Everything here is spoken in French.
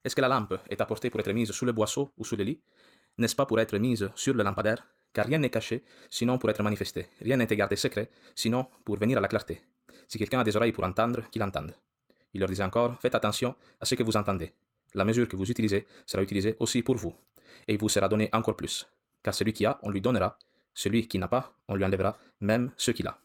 Est-ce que la lampe est apportée pour être mise sous le boisseau ou sous le lit N'est-ce pas pour être mise sur le lampadaire Car rien n'est caché sinon pour être manifesté, rien n'est gardé secret sinon pour venir à la clarté. Si quelqu'un a des oreilles pour entendre, qu'il entende. Il leur disait encore, Faites attention à ce que vous entendez. « La mesure que vous utilisez sera utilisée aussi pour vous, et vous sera donnée encore plus. Car celui qui a, on lui donnera, celui qui n'a pas, on lui enlèvera même ce qu'il a.